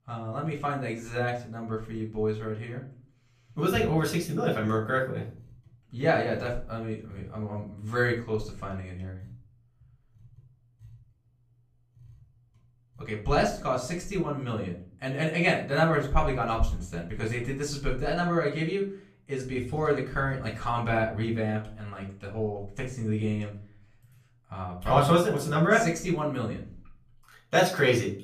uh, let me find the exact number for you boys right here it was like over 60 million if i remember correctly yeah, yeah, definitely. I mean, I mean I'm, I'm very close to finding it here. Okay, Blessed cost 61 million. And, and again, the number has probably gone up since then because they did this, is, but that number I gave you is before the current like combat revamp and like the whole fixing the game. Uh, probably. how much was it? What's the number at 61 million? That's crazy.